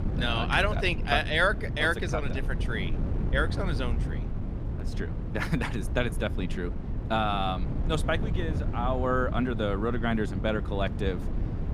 No, uh, I don't that. think uh, Eric. Let's Eric is on a that. different tree. Eric's on his own tree. That's true. that is that is definitely true. Um, no, Spike Week is our under the Roto Grinders and Better Collective